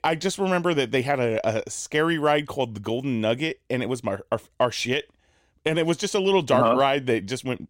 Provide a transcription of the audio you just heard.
i just remember that they had a, a scary ride called the golden nugget and it was my our, our shit and it was just a little dark uh-huh. ride that just went